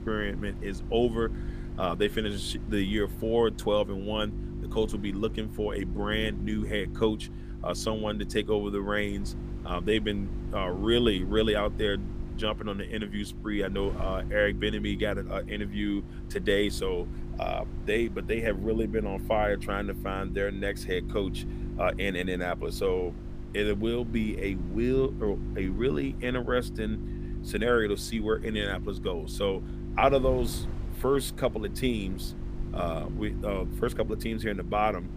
is over. Uh, they finished the year four, 12 and one. The coach will be looking for a brand new head coach, uh, someone to take over the reins. Uh, they've been uh, really, really out there jumping on the interview spree. I know uh, Eric Benamy got an uh, interview today. So uh, they, but they have really been on fire trying to find their next head coach uh, in Indianapolis. So it will be a will or a really interesting scenario to see where Indianapolis goes. So out of those, First couple of teams, uh, with uh, the first couple of teams here in the bottom